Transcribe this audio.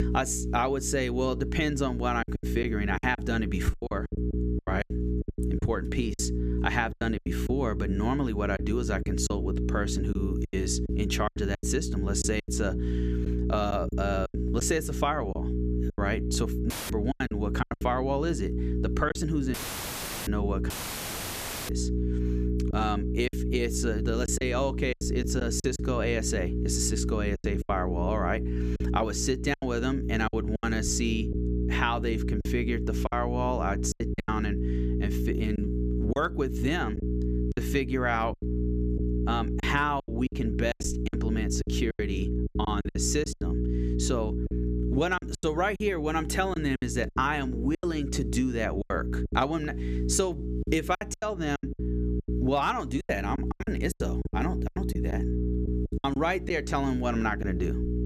I I would say, well, it depends on what I'm configuring. I have done it before, right? Important piece. I have done it before. But normally, what I do is I consult with the person who is in charge of that system. Let's say it's a, uh, uh let's say it's a firewall. Right. So, f- number one, what kind of firewall is it? The person who's in know what kind is. Um, if it's, a, the, let's say, oh, okay, it's, it's a Cisco ASA, it's a Cisco ASA firewall. All right. I would sit down with them and I would want to see how they've configured the firewall. I'd sit down and, and, fi- and work with them to figure out um, how we can best implement security on this system. So, when i'm so right here what i'm telling them is that i am willing to do that work i wouldn't so if i tell them well i don't do that i'm, I'm an ISO. i don't i don't do that i'm right there telling them what i'm not going to do